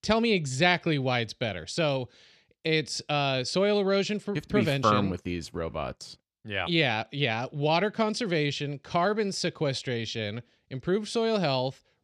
Tell me exactly why it's better. So it's uh, soil erosion for you prevention. Be firm with these robots, yeah, yeah, yeah. Water conservation, carbon sequestration, improved soil health,